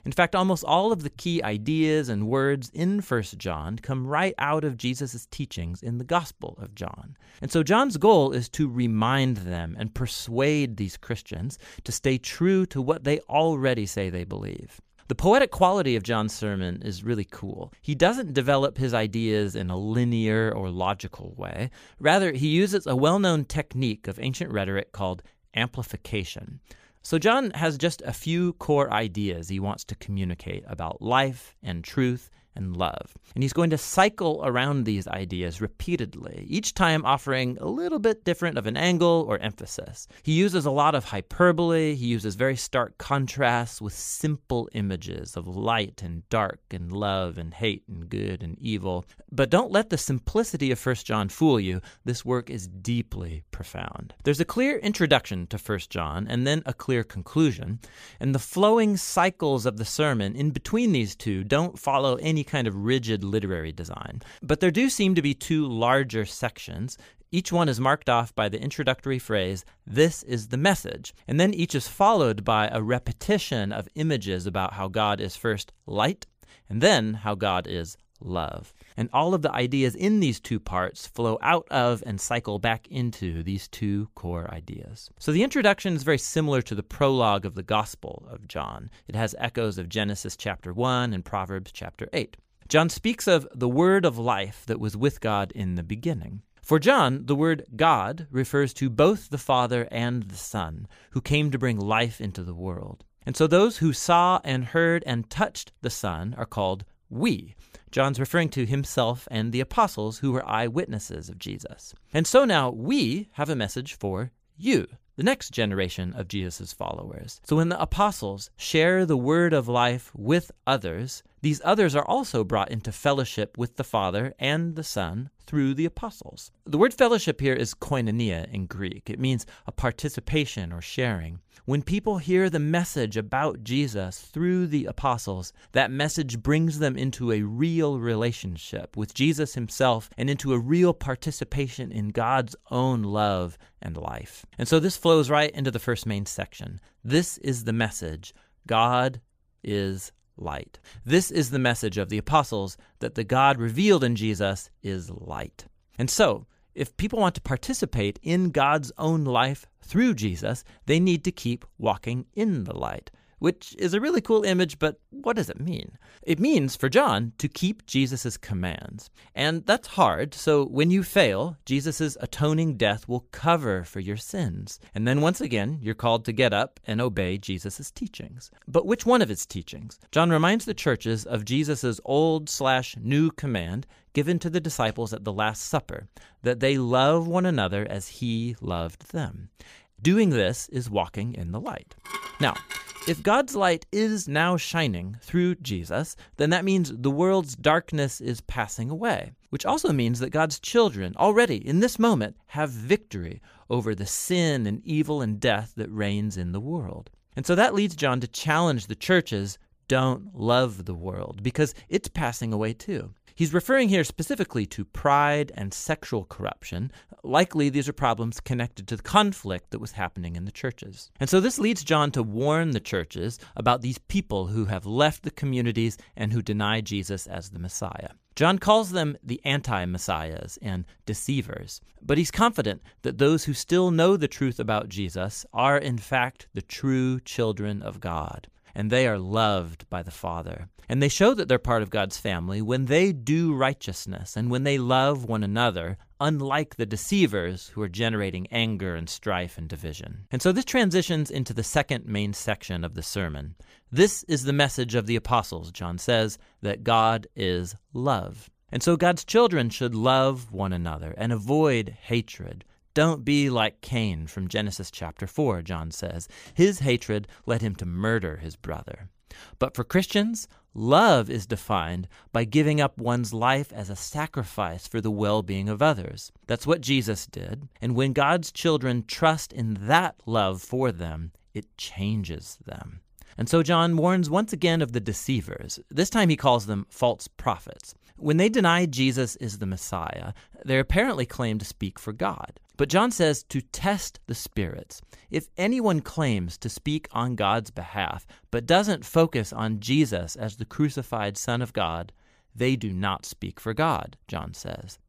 In fact, almost all of the key ideas and words in 1 John come right out of Jesus' teachings in the Gospel of John. And so John's goal is to remind them and persuade these Christians to stay true to what they already say they believe. The poetic quality of John's sermon is really cool. He doesn't develop his ideas in a linear or logical way, rather, he uses a well known technique of ancient rhetoric called amplification. So, John has just a few core ideas he wants to communicate about life and truth. And love. And he's going to cycle around these ideas repeatedly, each time offering a little bit different of an angle or emphasis. He uses a lot of hyperbole. He uses very stark contrasts with simple images of light and dark and love and hate and good and evil. But don't let the simplicity of 1 John fool you. This work is deeply profound. There's a clear introduction to 1 John and then a clear conclusion. And the flowing cycles of the sermon in between these two don't follow any. Kind of rigid literary design. But there do seem to be two larger sections. Each one is marked off by the introductory phrase, This is the message. And then each is followed by a repetition of images about how God is first light and then how God is love. And all of the ideas in these two parts flow out of and cycle back into these two core ideas. So, the introduction is very similar to the prologue of the Gospel of John. It has echoes of Genesis chapter 1 and Proverbs chapter 8. John speaks of the word of life that was with God in the beginning. For John, the word God refers to both the Father and the Son, who came to bring life into the world. And so, those who saw and heard and touched the Son are called we. John's referring to himself and the apostles who were eyewitnesses of Jesus. And so now we have a message for you, the next generation of Jesus' followers. So when the apostles share the word of life with others, these others are also brought into fellowship with the Father and the Son through the apostles. The word fellowship here is koinonia in Greek. It means a participation or sharing. When people hear the message about Jesus through the apostles, that message brings them into a real relationship with Jesus himself and into a real participation in God's own love and life. And so this flows right into the first main section. This is the message. God is Light. This is the message of the apostles that the God revealed in Jesus is light. And so, if people want to participate in God's own life through Jesus, they need to keep walking in the light. Which is a really cool image, but what does it mean? It means for John to keep Jesus' commands. And that's hard, so when you fail, Jesus' atoning death will cover for your sins. And then once again, you're called to get up and obey Jesus' teachings. But which one of his teachings? John reminds the churches of Jesus' old slash new command given to the disciples at the Last Supper that they love one another as he loved them. Doing this is walking in the light. Now, if God's light is now shining through Jesus, then that means the world's darkness is passing away, which also means that God's children already in this moment have victory over the sin and evil and death that reigns in the world. And so that leads John to challenge the churches, don't love the world because it's passing away too. He's referring here specifically to pride and sexual corruption. Likely, these are problems connected to the conflict that was happening in the churches. And so, this leads John to warn the churches about these people who have left the communities and who deny Jesus as the Messiah. John calls them the anti Messiahs and deceivers, but he's confident that those who still know the truth about Jesus are, in fact, the true children of God and they are loved by the father and they show that they're part of god's family when they do righteousness and when they love one another unlike the deceivers who are generating anger and strife and division and so this transitions into the second main section of the sermon this is the message of the apostles john says that god is love and so god's children should love one another and avoid hatred don't be like Cain from Genesis chapter 4, John says. His hatred led him to murder his brother. But for Christians, love is defined by giving up one's life as a sacrifice for the well being of others. That's what Jesus did. And when God's children trust in that love for them, it changes them. And so John warns once again of the deceivers. This time he calls them false prophets. When they deny Jesus is the Messiah, they apparently claim to speak for God. But John says to test the spirits. If anyone claims to speak on God's behalf, but doesn't focus on Jesus as the crucified Son of God, they do not speak for God, John says.